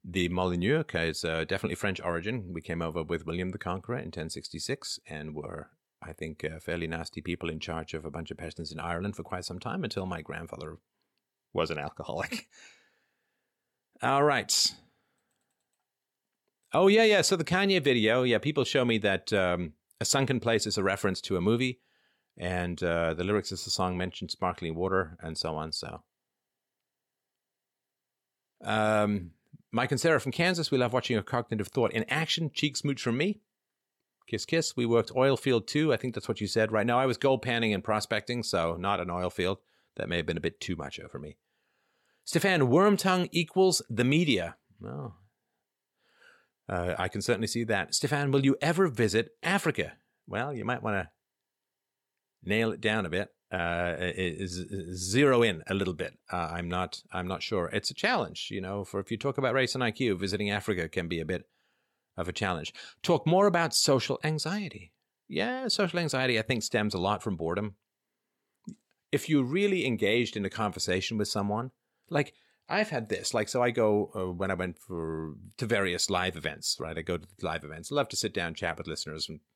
The Molyneux is uh, definitely French origin. We came over with William the Conqueror in 1066 and were, I think, uh, fairly nasty people in charge of a bunch of peasants in Ireland for quite some time until my grandfather was an alcoholic. All right. Oh, yeah, yeah. So the Kanye video, yeah, people show me that um, A Sunken Place is a reference to a movie and uh, the lyrics of the song mention sparkling water and so on, so. Um. Mike and Sarah from Kansas, we love watching your cognitive thought in action. Cheek smooch from me. Kiss kiss. We worked oil field too. I think that's what you said. Right now I was gold panning and prospecting, so not an oil field. That may have been a bit too much for me. Stefan, worm tongue equals the media. Oh, uh, I can certainly see that. Stefan, will you ever visit Africa? Well, you might want to nail it down a bit. Uh, is, is zero in a little bit? Uh, I'm not. I'm not sure. It's a challenge, you know. For if you talk about race and IQ, visiting Africa can be a bit of a challenge. Talk more about social anxiety. Yeah, social anxiety. I think stems a lot from boredom. If you're really engaged in a conversation with someone, like I've had this. Like so, I go uh, when I went for, to various live events. Right, I go to the live events. I love to sit down, chat with listeners, and